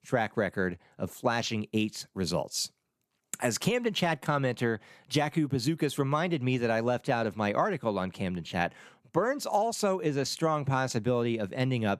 track record of flashing eights results. As Camden Chat commenter, Jacku Pazukas reminded me that I left out of my article on Camden Chat, Burns also is a strong possibility of ending